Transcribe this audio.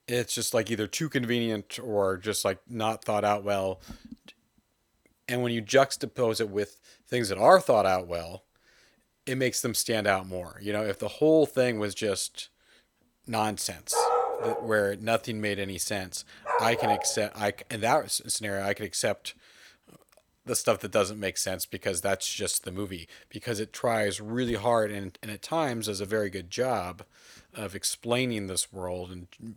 it's just like either too convenient or just like not thought out well and when you juxtapose it with things that are thought out well it makes them stand out more you know if the whole thing was just nonsense that where nothing made any sense i can accept i in that scenario i could accept the stuff that doesn't make sense because that's just the movie because it tries really hard and, and at times does a very good job of explaining this world and